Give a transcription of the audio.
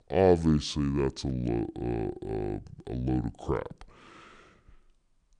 obviously, that's a, lo- a, a load of crap.